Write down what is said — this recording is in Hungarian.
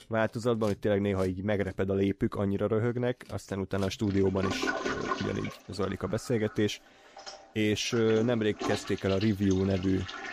változatban, hogy tényleg néha így megreped a lépük, annyira röhögnek, aztán utána a stúdióban is ö, ugyanígy zajlik a beszélgetés. És ö, nemrég kezdték el a review nevű